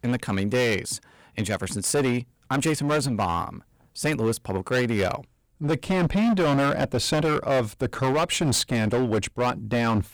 in the coming days. In Jefferson City, I'm Jason Rosenbaum, St. Louis Public Radio. The campaign donor at the center of the corruption scandal, which brought down